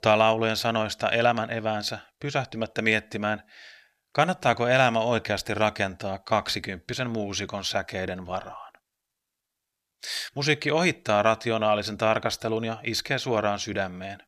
laulujen sanoista elämän evänsä pysähtymättä miettimään, kannattaako elämä oikeasti rakentaa kaksikymppisen muusikon säkeiden varaan. Musiikki ohittaa rationaalisen tarkastelun ja iskee suoraan sydämeen.